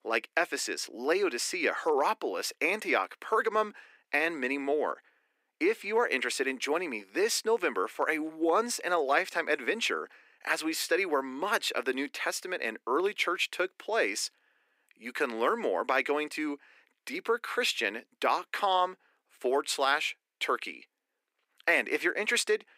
Like Ephesus, Laodicea, Hierapolis, Antioch, Pergamum, and many more. If you are interested in joining me this November for a once in a lifetime adventure as we study where much of the New Testament and early church took place, you can learn more by going to deeperchristian.com forward slash Turkey. And if you're interested,